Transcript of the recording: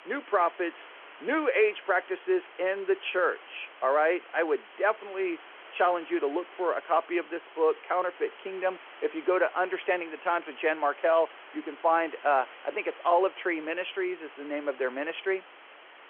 new prophets New age practices in the church. All right, I would definitely challenge you to look for a copy of this book, Counterfeit Kingdom. If you go to Understanding the Times with Jen Markell, you can find. Uh, I think it's Olive Tree Ministries is the name of their ministry.